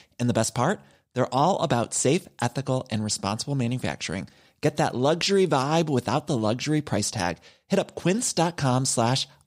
And the best part? They're all about safe, ethical, and responsible manufacturing. Get that luxury vibe without the luxury price tag. Hit up